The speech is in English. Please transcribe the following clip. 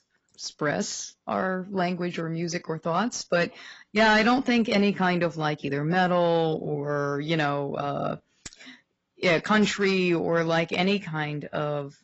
express our language or music or thoughts. But yeah, I don't think any kind of like either metal or, you know, uh, yeah, country or like any kind of